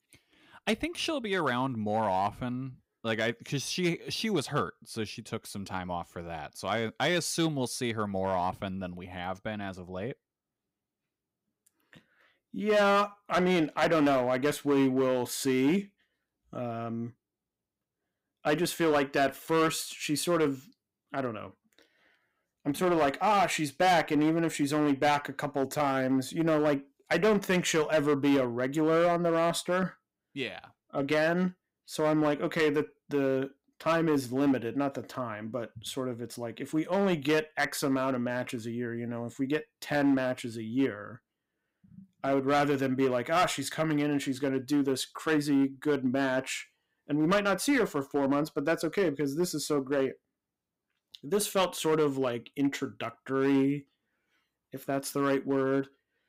I think she'll be around more often like I cuz she she was hurt so she took some time off for that. So I I assume we'll see her more often than we have been as of late. Yeah, I mean, I don't know. I guess we will see. Um I just feel like that first she sort of I don't know. I'm sort of like, ah, she's back and even if she's only back a couple times, you know, like I don't think she'll ever be a regular on the roster. Yeah. Again, so I'm like, okay, the the time is limited, not the time, but sort of it's like if we only get X amount of matches a year, you know, if we get 10 matches a year, I would rather than be like, ah, she's coming in and she's going to do this crazy good match. And we might not see her for four months, but that's okay because this is so great. This felt sort of like introductory, if that's the right word.